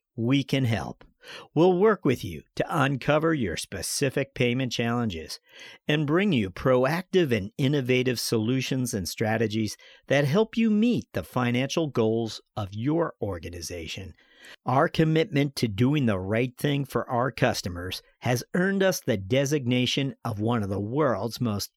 we can help. We'll work with you to uncover your specific payment challenges and bring you proactive and innovative solutions and strategies that help you meet the financial goals of your organization. Our commitment to doing the right thing for our customers has earned us the designation of one of the world's most